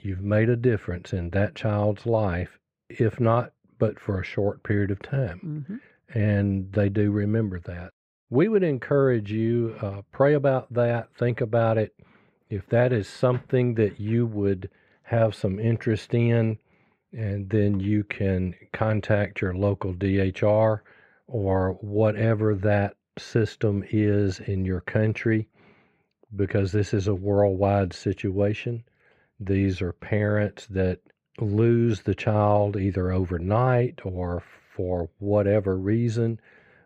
you've made a difference in that child's life if not but for a short period of time mm-hmm. and they do remember that we would encourage you uh, pray about that think about it if that is something that you would have some interest in and then you can contact your local dhr or whatever that system is in your country because this is a worldwide situation these are parents that lose the child either overnight or for whatever reason